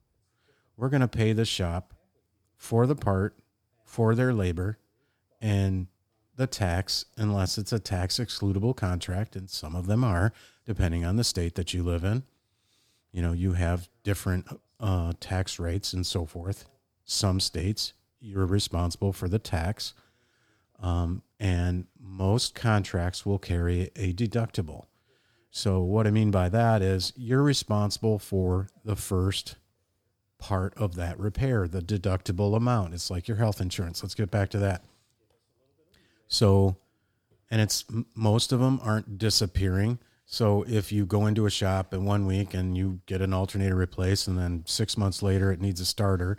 We're going to pay the shop for the part for their labor and the tax unless it's a tax excludable contract and some of them are depending on the state that you live in, you know, you have different uh, tax rates and so forth. some states, you're responsible for the tax. Um, and most contracts will carry a deductible. so what i mean by that is you're responsible for the first part of that repair, the deductible amount. it's like your health insurance. let's get back to that. so, and it's most of them aren't disappearing. So if you go into a shop in one week and you get an alternator replaced and then 6 months later it needs a starter